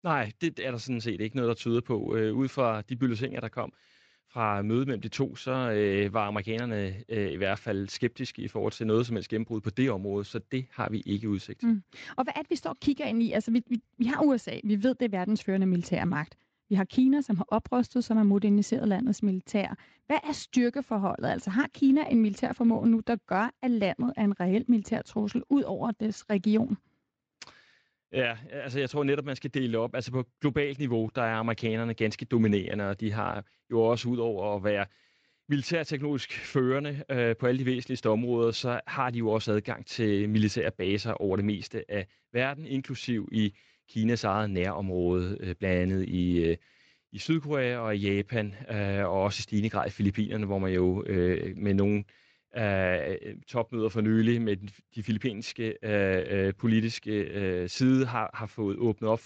Nej, det er der sådan set ikke noget der tyder på. Øh, ud fra de billedetinger, der kom fra mødet mellem de to, så øh, var amerikanerne øh, i hvert fald skeptiske i forhold til noget som helst gennembrud på det område, så det har vi ikke udsigt til. Mm. Og hvad er det, vi står og kigger ind i? Altså, vi, vi, vi har USA, vi ved, det er verdensførende militærmagt. Vi har Kina, som har oprustet, som har moderniseret landets militær. Hvad er styrkeforholdet? Altså, har Kina en militærformål nu, der gør, at landet er en reelt militær trussel ud over dets region? Ja, altså jeg tror netop, man skal dele op. Altså på globalt niveau, der er amerikanerne ganske dominerende, og de har jo også udover at være militærteknologisk førende på alle de væsentligste områder, så har de jo også adgang til militære baser over det meste af verden, inklusiv i Kinas eget nærområde, blandt andet i, i Sydkorea og i Japan, og også i stigende grad i Filippinerne, hvor man jo med nogle øh, uh, topmøder for nylig med de filippinske uh, uh, politiske uh, side har, har, fået åbnet op